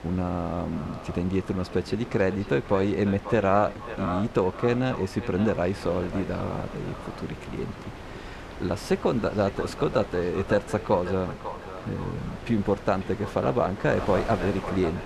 una, ti dà indietro una specie di credito e poi emetterà i token e si prenderà i soldi da, dai futuri clienti. La seconda e terza cosa eh, più importante che fa la banca è poi avere i